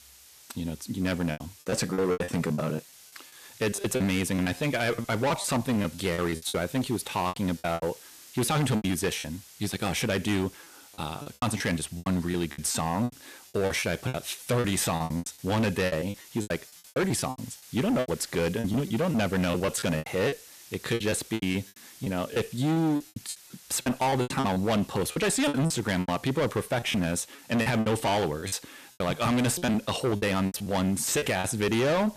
you know, it's, you never know. That's a great way to think about it. It's, it's amazing. And I think I, I watched something of Gary's too. I think he was talking about, he was talking to a musician. He's like, Oh, should I do uh, concentrate on just one really good song? Or should I put out 30 songs, one a day? He's like, Thirty songs. You don't know what's good, and you know you don't never know what's going to hit. It could just be, you know, if you spend all this time on one post, which I see on Instagram a lot. People are perfectionists, and they have no followers. They're like, oh, I'm going to spend a whole day on this one sick ass video,